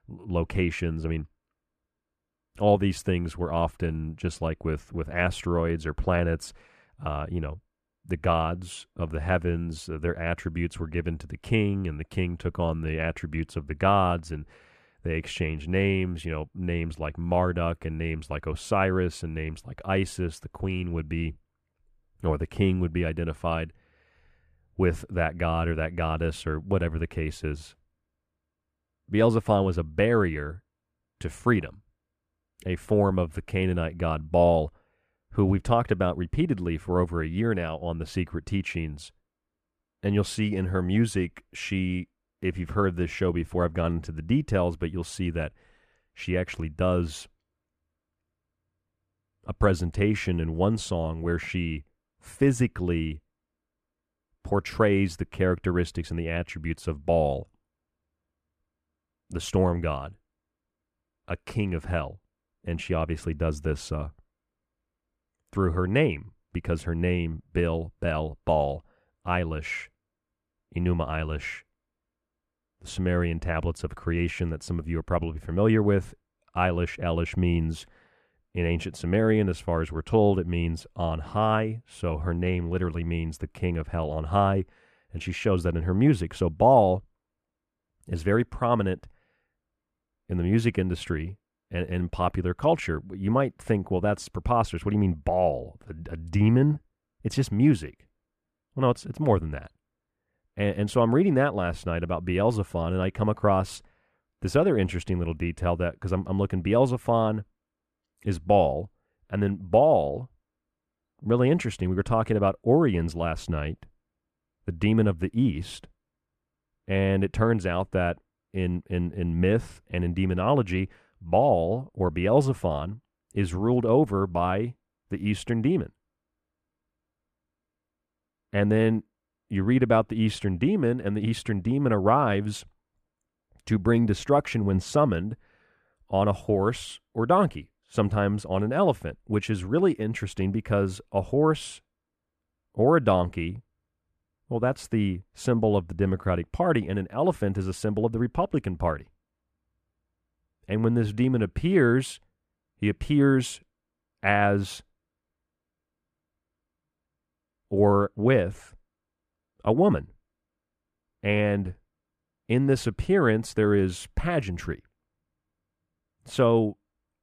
locations. I mean, all these things were often just like with with asteroids or planets. Uh, you know, the gods of the heavens. Uh, their attributes were given to the king, and the king took on the attributes of the gods and. They exchange names, you know, names like Marduk and names like Osiris and names like Isis. The queen would be, or the king would be identified with that god or that goddess or whatever the case is. Beelzebub was a barrier to freedom, a form of the Canaanite god Baal, who we've talked about repeatedly for over a year now on the secret teachings. And you'll see in her music, she. If you've heard this show before, I've gone into the details, but you'll see that she actually does a presentation in one song where she physically portrays the characteristics and the attributes of Baal, the storm god, a king of hell. And she obviously does this uh, through her name, because her name, Bill, Bell, Baal, Eilish, Enuma Eilish, the Sumerian tablets of creation that some of you are probably familiar with. Eilish Elish means in ancient Sumerian, as far as we're told, it means on high. So her name literally means the king of hell on high. And she shows that in her music. So Ball is very prominent in the music industry and in popular culture. You might think, well, that's preposterous. What do you mean Ball? A, a demon? It's just music. Well no, it's it's more than that. And, and so I'm reading that last night about Beelzebub, and I come across this other interesting little detail that because I'm, I'm looking, Beelzebub is Baal, and then Baal, really interesting. We were talking about Orions last night, the demon of the East, and it turns out that in in in myth and in demonology, Baal or Beelzebub is ruled over by the Eastern demon, and then. You read about the Eastern Demon, and the Eastern Demon arrives to bring destruction when summoned on a horse or donkey, sometimes on an elephant, which is really interesting because a horse or a donkey, well, that's the symbol of the Democratic Party, and an elephant is a symbol of the Republican Party. And when this demon appears, he appears as or with. A woman, and in this appearance there is pageantry. So,